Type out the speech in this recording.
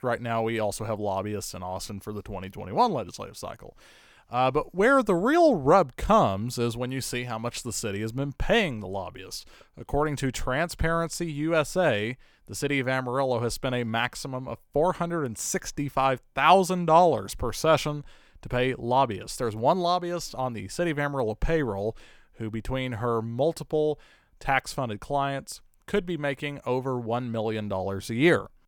right now we also have lobbyists in Austin for the 2021 legislative cycle. Uh, but where the real rub comes is when you see how much the city has been paying the lobbyists. According to Transparency USA, the city of Amarillo has spent a maximum of $465,000 per session. To pay lobbyists. There's one lobbyist on the city of Amarillo payroll who, between her multiple tax funded clients, could be making over $1 million a year.